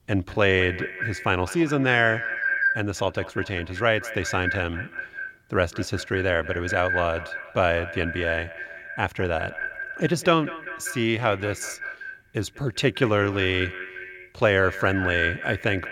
and played his final season there. and the celtics retained his rights. they signed him. the rest is history there, but it was outlawed by the nba after that. i just don't see how this is particularly player-friendly, i think,